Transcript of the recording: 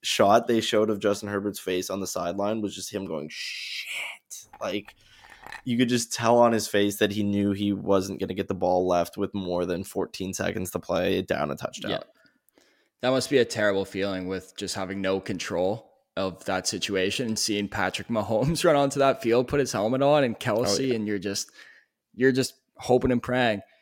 Shot they showed of Justin Herbert's face on the sideline was just him going shit. Like you could just tell on his face that he knew he wasn't gonna get the ball left with more than 14 seconds to play down a touchdown. Yeah. That must be a terrible feeling with just having no control of that situation and seeing Patrick Mahomes run onto that field, put his helmet on, and Kelsey, oh, yeah. and you're just you're just hoping and praying.